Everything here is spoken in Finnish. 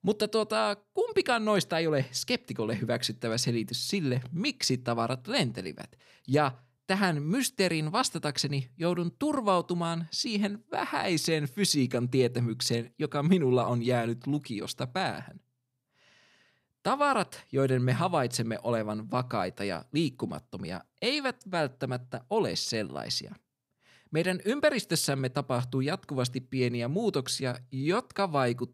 Mutta tuota, kumpikaan noista ei ole skeptikolle hyväksyttävä selitys sille, miksi tavarat lentelivät. Ja tähän mysteeriin vastatakseni joudun turvautumaan siihen vähäiseen fysiikan tietämykseen, joka minulla on jäänyt lukiosta päähän. Tavarat, joiden me havaitsemme olevan vakaita ja liikkumattomia, eivät välttämättä ole sellaisia. Meidän ympäristössämme tapahtuu jatkuvasti pieniä muutoksia, jotka